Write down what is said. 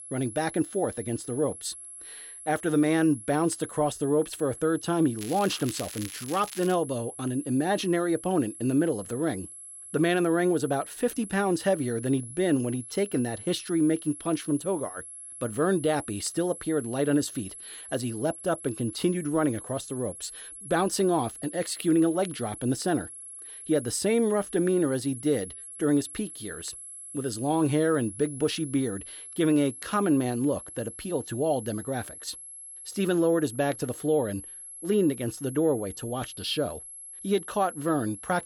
running back and forth against the ropes. After the man bounced across the ropes for a third time, he launched himself and dropped an elbow on an imaginary opponent in the middle of the ring. The man in the ring was about 50 pounds heavier than he'd been when he'd taken that history making punch from Togar, but Vern Dappy still appeared light on his feet as he leapt up and continued running across the ropes, bouncing off and executing a leg drop in the center. He had the same rough demeanor as he did during his peak years, with his long hair and big bushy beard giving a common man look that appealed to all demographics. Stephen lowered his back to the floor and leaned against the doorway to watch the show. He had caught Vern